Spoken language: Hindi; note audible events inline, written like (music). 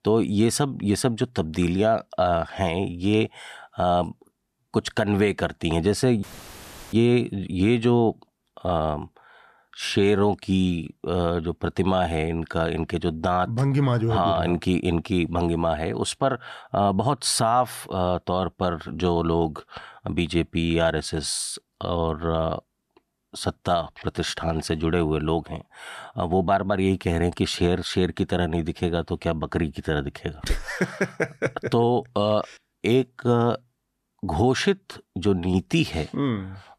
तो ये सब ये सब जो तब्दीलियाँ हैं ये कुछ कन्वे करती हैं जैसे ये ये जो शेरों की जो प्रतिमा है इनका इनके जो दांत भंगिमा जो हाँ इनकी इनकी भंगिमा है उस पर बहुत साफ तौर पर जो लोग बीजेपी आरएसएस और सत्ता प्रतिष्ठान से जुड़े हुए लोग हैं वो बार बार यही कह रहे हैं कि शेर शेर की तरह नहीं दिखेगा तो क्या बकरी की तरह दिखेगा (laughs) तो एक घोषित जो नीति है hmm.